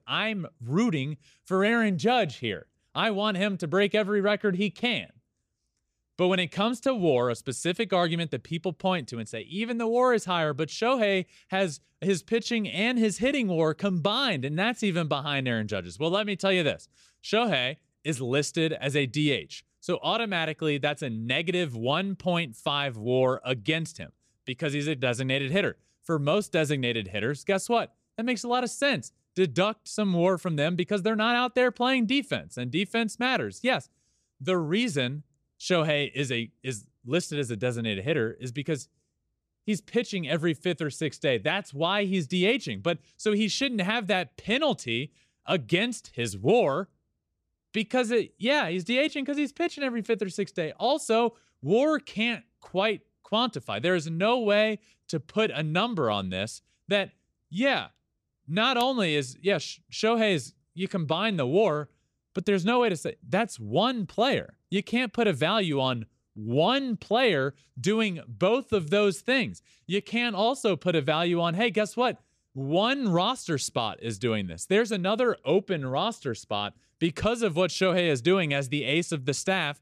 I'm rooting for Aaron judge here I want him to break every record he can but when it comes to war a specific argument that people point to and say even the war is higher but Shohei has his pitching and his hitting war combined and that's even behind Aaron judges well let me tell you this Shohei is listed as a DH. So automatically that's a negative 1.5 war against him because he's a designated hitter. For most designated hitters, guess what? That makes a lot of sense. Deduct some war from them because they're not out there playing defense and defense matters. Yes. The reason Shohei is a is listed as a designated hitter is because he's pitching every fifth or sixth day. That's why he's DHing. But so he shouldn't have that penalty against his war. Because it, yeah, he's DHing because he's pitching every fifth or sixth day. Also, war can't quite quantify. There is no way to put a number on this. That, yeah, not only is yes, yeah, Shohei's. You combine the war, but there's no way to say that's one player. You can't put a value on one player doing both of those things. You can't also put a value on, hey, guess what? One roster spot is doing this. There's another open roster spot. Because of what Shohei is doing as the ace of the staff